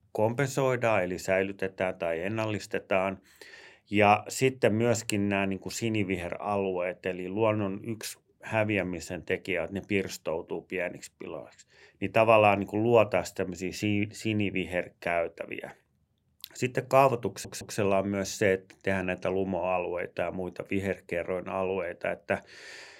kompensoidaan eli säilytetään tai ennallistetaan. Ja sitten myöskin nämä siniviheralueet, eli luonnon yksi häviämisen tekijä, että ne pirstoutuu pieniksi piloiksi. Niin tavallaan luotaan tämmöisiä siniviherkäytäviä. Sitten kaavoituksella on myös se, että tehdään näitä lumoalueita ja muita viherkerroin alueita. Että,